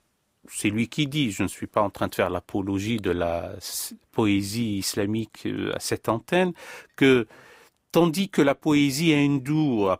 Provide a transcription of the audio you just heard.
c'est lui qui dit, je ne suis pas en train de faire l'apologie de la poésie islamique à cette antenne, que tandis que la poésie hindoue